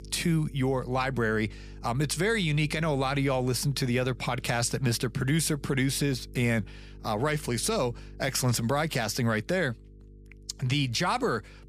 to your library. Um, it's very unique. I know a lot of y'all listen to the other podcasts that Mr. Producer produces, and uh, rightfully so, Excellence in Broadcasting, right there. The Jobber